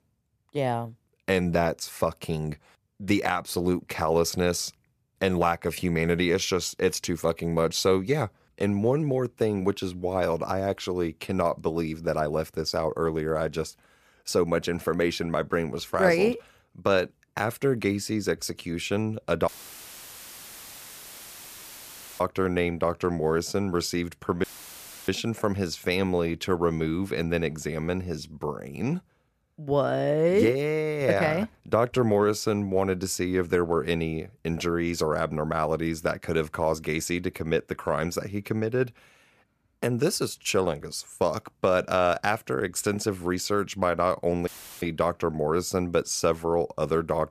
Yeah. And that's fucking. The absolute callousness and lack of humanity. It's just it's too fucking much. So yeah. And one more thing, which is wild. I actually cannot believe that I left this out earlier. I just so much information, my brain was frazzled. Right. But after Gacy's execution, a doctor named Dr. Morrison received permission from his family to remove and then examine his brain what yeah okay. dr morrison wanted to see if there were any injuries or abnormalities that could have caused gacy to commit the crimes that he committed and this is chilling as fuck but uh, after extensive research by not only dr morrison but several other